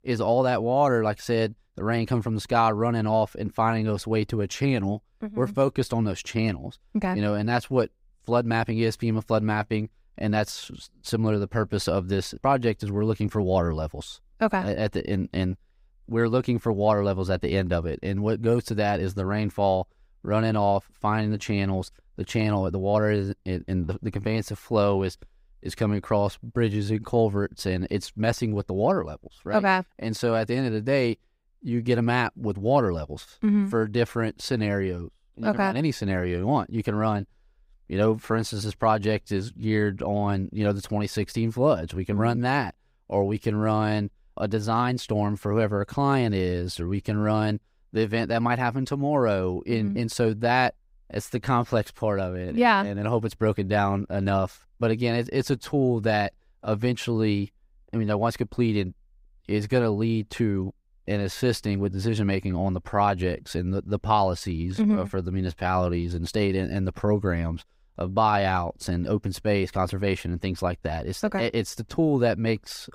is all that water, like I said, the rain coming from the sky, running off and finding its way to a channel. Mm-hmm. We're focused on those channels. Okay. You know, and that's what flood mapping is, FEMA flood mapping. And that's similar to the purpose of this project is we're looking for water levels Okay, at, at the end. We're looking for water levels at the end of it, and what goes to that is the rainfall running off, finding the channels, the channel, the water, and in, in the, the conveyance of flow is, is coming across bridges and culverts, and it's messing with the water levels, right? Okay. And so, at the end of the day, you get a map with water levels mm-hmm. for different scenarios. You okay. Can run any scenario you want, you can run. You know, for instance, this project is geared on you know the 2016 floods. We can run that, or we can run. A design storm for whoever a client is, or we can run the event that might happen tomorrow. and, mm-hmm. and so that it's the complex part of it, yeah. And, and I hope it's broken down enough. But again, it's, it's a tool that eventually, I mean, once completed, is going to lead to and assisting with decision making on the projects and the, the policies mm-hmm. uh, for the municipalities and state and, and the programs. Of buyouts and open space conservation and things like that. It's okay. it's the tool that makes